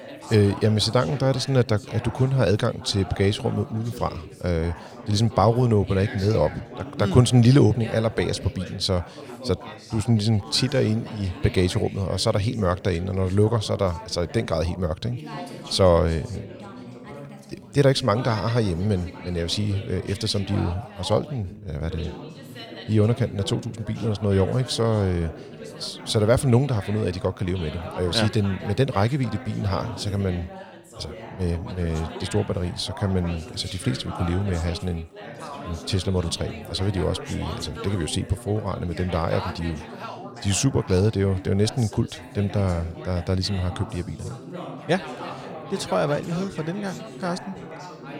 Øh, ja, med sedanen, der er det sådan, at, der, at, du kun har adgang til bagagerummet udefra. Øh, det er ligesom bagruden åbner ikke med op. Der, mm. der er kun sådan en lille åbning aller bages på bilen, så, så, du sådan ligesom titter ind i bagagerummet, og så er der helt mørkt derinde, og når du lukker, så er der altså i den grad helt mørkt. Ikke? Så øh, det, det, er der ikke så mange, der har herhjemme, men, men jeg vil sige, efter øh, eftersom de jo har solgt den, hvad er det, lige underkanten af 2.000 biler og sådan noget i år, ikke, så... Øh, så der er der i hvert fald nogen, der har fundet ud af, at de godt kan leve med det. Og jeg vil ja. sige, at med den rækkevidde, bilen har, så kan man, altså med, med, det store batteri, så kan man, altså de fleste vil kunne leve med at have sådan en, en Tesla Model 3. Og så vil de jo også blive, altså det kan vi jo se på forurene med dem, der ejer dem, de er jo, de er super glade. Det, det er, jo, næsten en kult, dem, der der, der, der, ligesom har købt de her biler. Ikke? Ja, det tror jeg var alt, vi havde for den gang, Carsten.